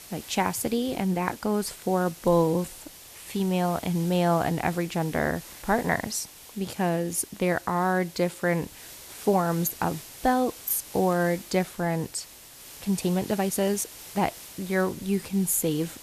like chastity, and that goes for both female and male and every gender partners. Because there are different forms of belts or different containment devices that you're, you can save